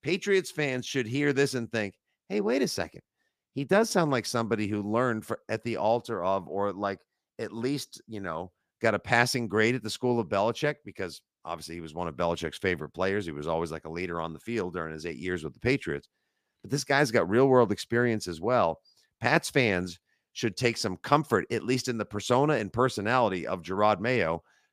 Patriots fans should hear this and think, "Hey, wait a second, he does sound like somebody who learned for at the altar of, or like at least you know got a passing grade at the school of Belichick because obviously he was one of Belichick's favorite players. He was always like a leader on the field during his eight years with the Patriots, but this guy's got real world experience as well. Pats fans." should take some comfort, at least in the persona and personality of Gerard Mayo,